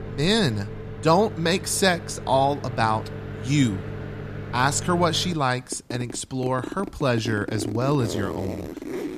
men, don't make sex all about you. Ask her what she likes and explore her pleasure as well as your own.